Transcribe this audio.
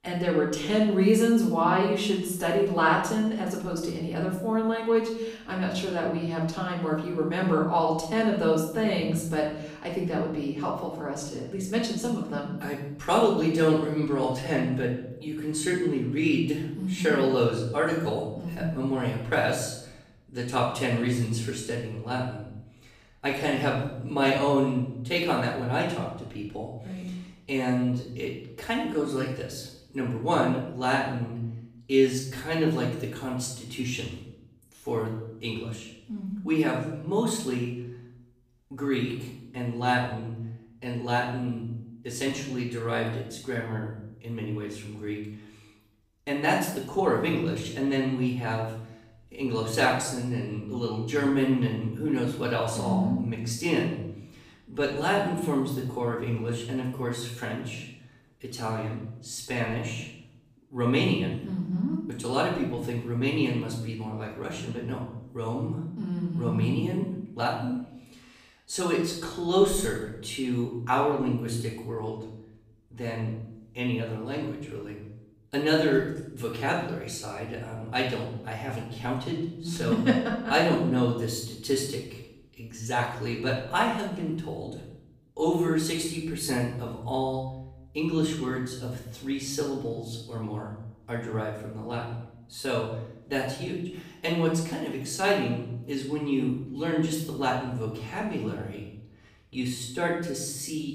and there were 10 reasons why you should study latin as opposed to any other foreign language. i'm not sure that we have time or if you remember all 10 of those things, but i think that would be helpful for us to at least mention some of them. i probably don't remember all 10, but you can certainly read mm-hmm. Cheryl Lowe's article mm-hmm. at Memoria Press the top 10 reasons for studying latin i kind of have my own take on that when i talk to people right and it kind of goes like this number 1 latin is kind of like the constitution for english mm. we have mostly greek and latin and latin essentially derived its grammar in many ways from greek and that's the core of english and then we have Anglo Saxon and a little German and who knows what else mm-hmm. all mixed in. But Latin forms the core of English and of course French, Italian, Spanish, Romanian, mm-hmm. which a lot of people think Romanian must be more like Russian, but no, Rome, mm-hmm. Romanian, Latin. So it's closer to our linguistic world than any other language, really. Another th- vocabulary side. Um, I don't. I haven't counted, so I don't know the statistic exactly. But I have been told over sixty percent of all English words of three syllables or more are derived from the Latin. So that's huge. And what's kind of exciting is when you learn just the Latin vocabulary, you start to see